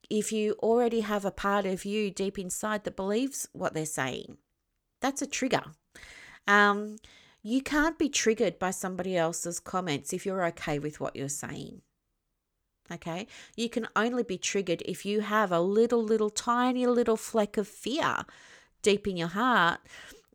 if you already have a part of you deep inside that believes what they're saying that's a trigger um you can't be triggered by somebody else's comments if you're okay with what you're saying okay you can only be triggered if you have a little little tiny little fleck of fear deep in your heart